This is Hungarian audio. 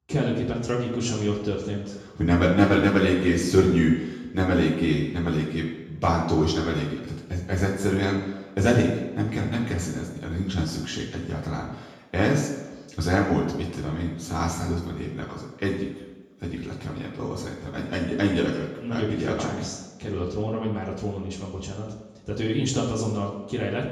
kellőképpen tragikus, ami ott történt. Hogy nem, nem, nem eléggé szörnyű, nem eléggé, nem eléggé bántó, és nem eléggé, tehát ez, ez, egyszerűen, ez elég, nem kell, nem kell színezni, erre nincsen szükség egyáltalán. Ez az elmúlt, mit tudom én, 150 évnek az egyik, egyik legkeményebb dolga szerintem, ennyi, ennyi, gyerekek kerül a trónra, vagy már a trónon is van, bocsánat. Tehát ő instant azonnal király lett.